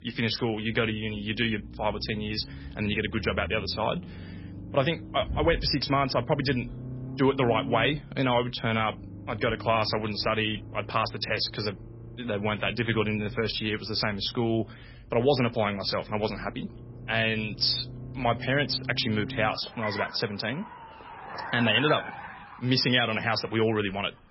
you finish school, you go to uni, you do your five or 10 years, and then you get a good job out the other side. But I think I, I went for six months. I probably didn't do it the right way. You know, I would turn up, I'd go to class, I wouldn't study, I'd pass the test because they weren't that difficult in the first year. It was the same as school. But I wasn't applying myself and I wasn't happy. And my parents actually moved house when i was about 17 and they ended up missing out on a house that we all really wanted